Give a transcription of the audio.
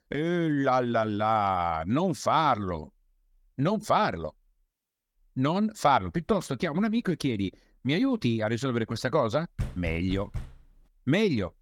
E eh, la la la. Non farlo. Non farlo. Non farlo. Piuttosto, chiami un amico e chiedi: Mi aiuti a risolvere questa cosa? Meglio. Meglio.